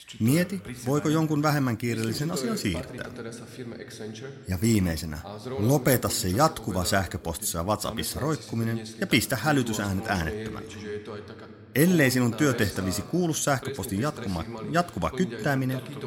mieti, voiko jonkun vähemmän kiireellisen asian siirtää. Ja viimeisenä, lopeta se jatkuva sähköpostissa ja WhatsAppissa roikkuminen ja pistä hälytysäänet äänettömälle. Ellei sinun työtehtävisi kuulu sähköpostin jatkuva, jatkuva kyttääminen,